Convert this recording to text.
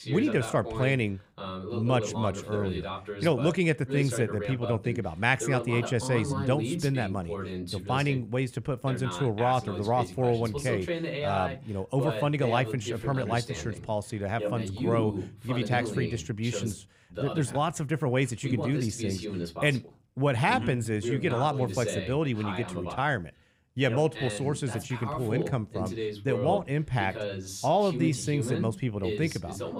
We need to start planning much, much earlier. You know, looking at the things that, that people don't think about, maxing out the HSAs and don't spend that money. You know, finding ways to put funds into a Roth or the Roth four hundred one k. You know, overfunding a life ins- a permanent life insurance policy to have funds grow to give you tax free distributions. There, there's lots of different ways that you can do these things. And what happens is you get a lot more flexibility when you get to retirement. You have multiple sources that you can pull income from that won't impact. All of these things that most people don't think about.